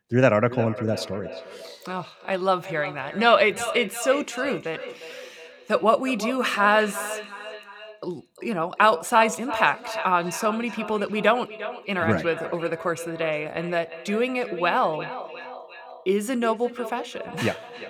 through that article and through that story oh I love hearing that no it's it's so true that that what we do has you know outsized impact on so many people that we don't interact right. with over the course of the day and that doing it well is a noble profession. Yeah.